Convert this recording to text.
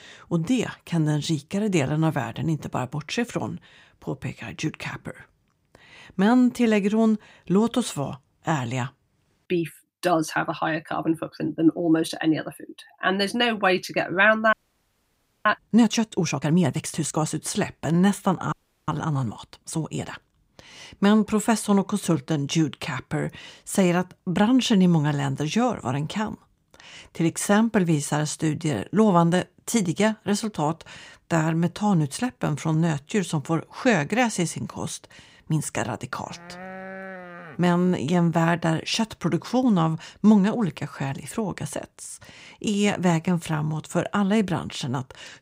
Och det kan den rikare delen av världen inte bara bortse från, påpekar Jude Kapper. Men, tillägger hon, låt oss vara ärliga. Nötkött orsakar mer växthusgasutsläpp än nästan all annan mat. Så är det. Men professorn och konsulten Jude Capper säger att branschen i många länder gör vad den kan. Till exempel visar studier lovande tidiga resultat där metanutsläppen från nötdjur som får sjögräs i sin kost minskar radikalt men i en värld där köttproduktion av många olika skäl ifrågasätts är vägen framåt för alla i branschen att